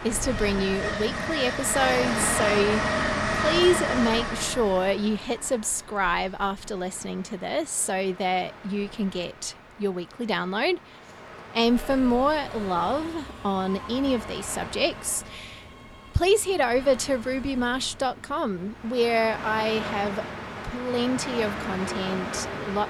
is to bring you weekly episodes. So please make sure you hit subscribe after listening to this so that you can get your weekly download. And for more love on any of these subjects, please head over to rubymarsh.com where I have plenty of content,